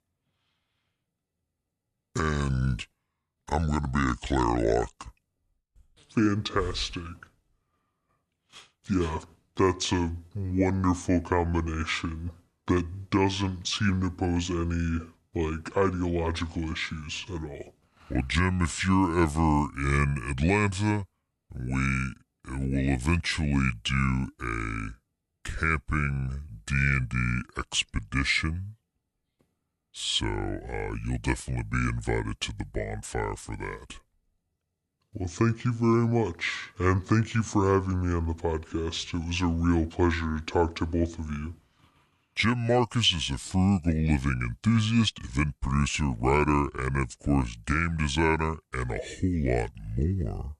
And I'm gonna be a clairlock. Fantastic yeah that's a wonderful combination that doesn't seem to pose any like ideological issues at all well jim if you're ever in atlanta we will eventually do a camping d&d expedition so uh, you'll definitely be invited to the bonfire for that well thank you very much and thank you for having me on the podcast it was a real pleasure to talk to both of you jim marcus is a frugal living enthusiast event producer writer and of course game designer and a whole lot more